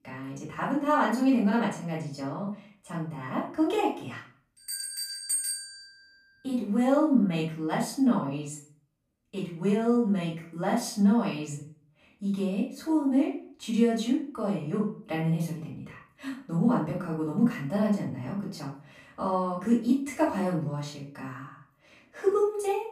이제 답은 다 완성이 된 거나 마찬가지죠. 정답 공개할게요. It will, make less noise. It will make less noise. 이게 소음을 줄여줄 거예요. 라는 해석이 됩니다. 너무 완벽하고 너무 간단하지 않나요? 그렇죠? 어, 그 it가 과연 무엇일까? 흡음제?